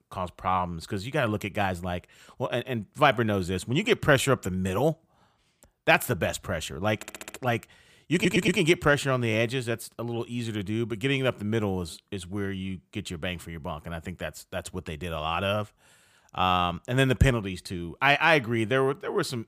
caused problems because you got to look at guys like well, and, and Viper knows this. When you get pressure up the middle, that's the best pressure. Like like you can get pressure on the edges; that's a little easier to do. But getting it up the middle is is where you get your bang for your buck, and I think that's that's what they did a lot of. Um, and then the penalties too. I, I agree. There were there were some